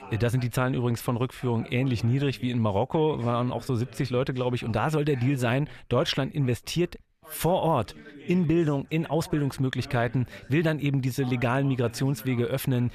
da sind die Zahlen übrigens von Rückführungen ähnlich niedrig wie in Marokko, es waren auch so 70 Leute, glaube ich. Und da soll der Deal sein, Deutschland investiert vor Ort in Bildung, in Ausbildungsmöglichkeiten, will dann eben diese legalen Migrationswege öffnen,